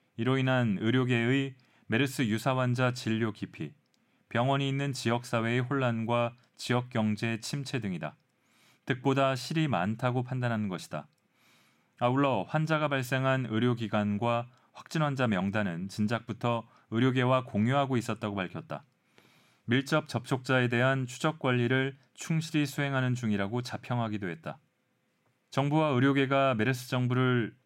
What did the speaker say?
이로 인한 의료계의 메르스 유사 환자 진료 기피 병원이 있는 지역 사회의 혼란과 지역 경제 의 침체 등이다. 득보다 실이 많다고 판단하는 것이다. 아울러 환자가 발생한 의료기관과 확진 환자 명단은 진작부터 의료계와 공유하고 있었다고 밝혔다. 밀접 접촉자에 대한 추적 관리를 충실히 수행하는 중이라고 자평하기도 했다. 정부와 의료계가 메르스 정부를